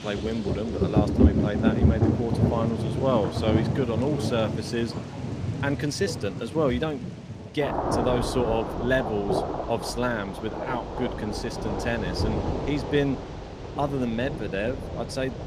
play Wimbledon. But the last time he played that, he made the quarterfinals as well. So he's good on all surfaces and consistent as well. You don't get to those sort of levels of slams without good, consistent tennis, and he's been other than medvedev i'd say